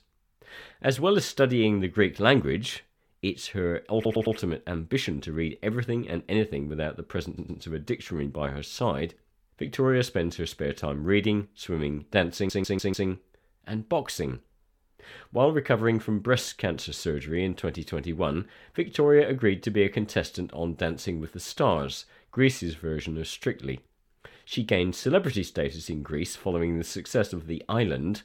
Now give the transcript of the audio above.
As well as studying the Greek language, it's her ultimate ambition to read everything and anything without the presence of a dictionary by her side, Victoria spends her spare time reading, swimming, dancing, and boxing. While recovering from breast cancer surgery in 2021, Victoria agreed to be a contestant on Dancing with the Stars, Greece's version of Strictly. She gained celebrity status in Greece following the success of The Island